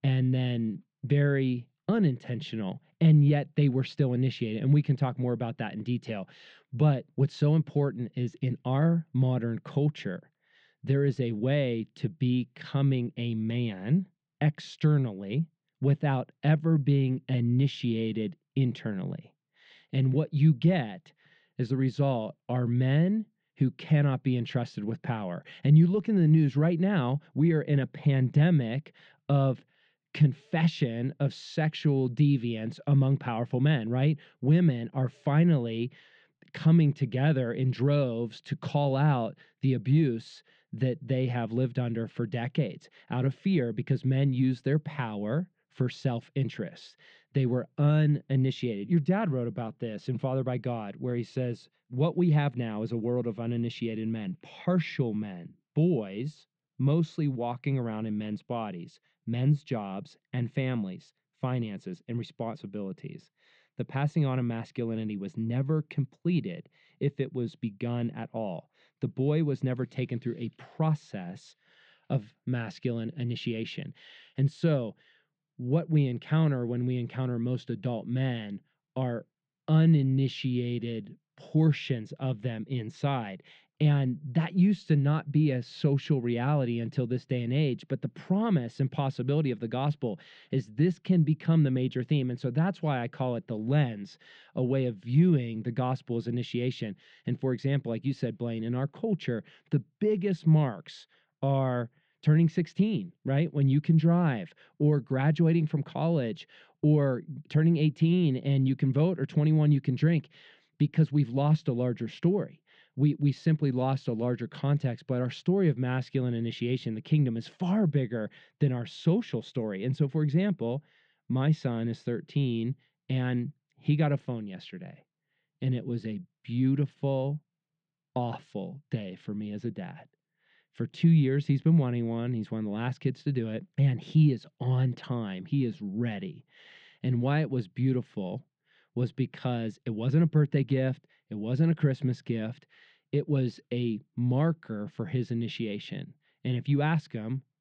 and then very unintentional, and yet they were still initiated. And we can talk more about that in detail. But what's so important is in our modern culture, there is a way to becoming a man externally without ever being initiated internally. And what you get as a result are men. Who cannot be entrusted with power. And you look in the news right now, we are in a pandemic of confession of sexual deviance among powerful men, right? Women are finally coming together in droves to call out the abuse that they have lived under for decades out of fear because men use their power. For self interest. They were uninitiated. Your dad wrote about this in Father by God, where he says, What we have now is a world of uninitiated men, partial men, boys mostly walking around in men's bodies, men's jobs, and families, finances, and responsibilities. The passing on of masculinity was never completed if it was begun at all. The boy was never taken through a process of masculine initiation. And so, what we encounter when we encounter most adult men are uninitiated portions of them inside. And that used to not be a social reality until this day and age. But the promise and possibility of the gospel is this can become the major theme. And so that's why I call it the lens, a way of viewing the gospel as initiation. And for example, like you said, Blaine, in our culture, the biggest marks are. Turning 16, right? When you can drive, or graduating from college, or turning 18 and you can vote, or 21 you can drink, because we've lost a larger story. We, we simply lost a larger context. But our story of masculine initiation, the kingdom, is far bigger than our social story. And so, for example, my son is 13 and he got a phone yesterday, and it was a beautiful, awful day for me as a dad. For two years, he's been wanting one. He's one of the last kids to do it. And he is on time. He is ready. And why it was beautiful was because it wasn't a birthday gift, it wasn't a Christmas gift. It was a marker for his initiation. And if you ask him